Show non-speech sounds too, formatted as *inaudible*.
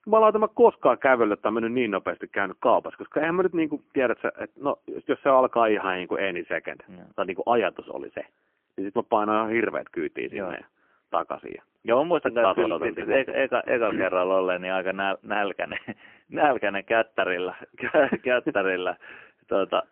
Mä Mä laitan mä koskaan kävellyt tai mennyt niin nopeasti käynnä kaupassa, koska eihän mä nyt tiedät, tiedä, että jos se alkaa ihan niinku any second, tai ajatus oli se, ja sitten mä painoin ihan hirveät kyytiä sinne Joo. takaisin. Ja mä muistan että kyllä kerralla aika näl, nälkäinen, *coughs* nälkäinen kättärillä. *köhön* kättärillä. *köhön* tuota,